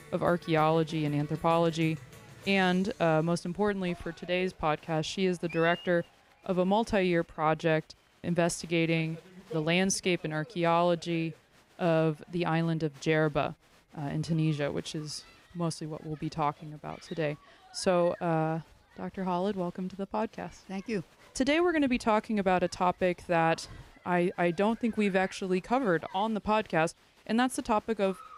of Archaeology and Anthropology. And uh, most importantly for today's podcast, she is the director of a multi-year project investigating the landscape and archaeology of the island of jerba uh, in tunisia, which is mostly what we'll be talking about today. so uh, dr. hollid, welcome to the podcast. thank you. today we're going to be talking about a topic that i, I don't think we've actually covered on the podcast, and that's the topic of